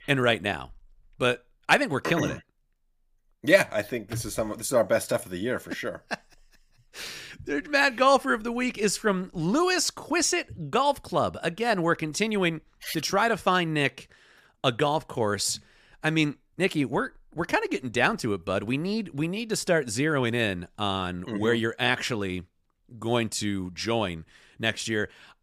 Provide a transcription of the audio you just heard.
and right now. But I think we're killing it. Yeah, I think this is some of, this is our best stuff of the year for sure. the mad golfer of the week is from Lewis Quissett Golf Club. Again, we're continuing to try to find Nick a golf course. I mean, Nicky, we're we're kind of getting down to it, bud. We need we need to start zeroing in on mm-hmm. where you're actually Going to join next year.